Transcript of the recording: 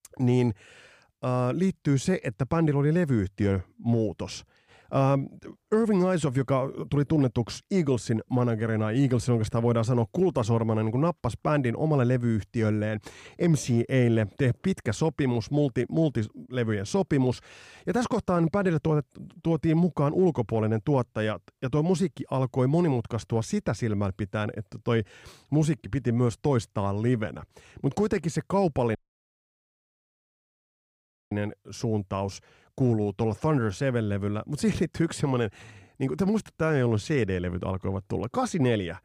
niin äh, liittyy se, että bändillä oli levyyhtiön muutos. Uh, Irving Aizov, joka tuli tunnetuksi Eaglesin managerina, Eaglesin oikeastaan voidaan sanoa kultasormana, niin kun nappasi bändin omalle levyyhtiölleen, MCAlle, teh pitkä sopimus, multi, multilevyjen sopimus. Ja tässä kohtaa niin bändille tuot, tuotiin mukaan ulkopuolinen tuottaja, ja tuo musiikki alkoi monimutkaistua sitä silmällä pitään, että tuo musiikki piti myös toistaa livenä. Mutta kuitenkin se kaupallinen suuntaus kuuluu tuolla Thunder 7-levyllä, mutta siihen liittyy yksi semmonen. Niin kuin te tämä ei ollut CD-levyt alkoivat tulla.